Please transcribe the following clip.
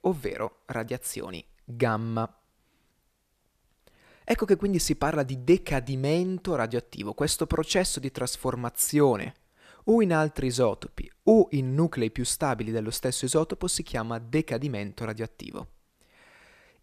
ovvero radiazioni gamma. Ecco che quindi si parla di decadimento radioattivo, questo processo di trasformazione o in altri isotopi o in nuclei più stabili dello stesso isotopo si chiama decadimento radioattivo